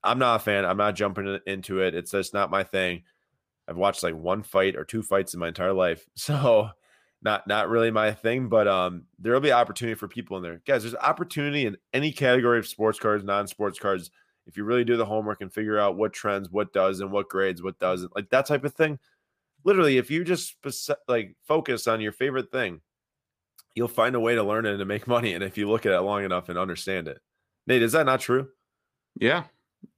I'm not a fan. I'm not jumping into it. It's just not my thing. I've watched like one fight or two fights in my entire life, so. Not, not really my thing, but um, there'll be opportunity for people in there, guys. There's opportunity in any category of sports cards, non-sports cards. If you really do the homework and figure out what trends, what does, and what grades, what doesn't, like that type of thing. Literally, if you just like focus on your favorite thing, you'll find a way to learn it and to make money. And if you look at it long enough and understand it, Nate, is that not true? Yeah,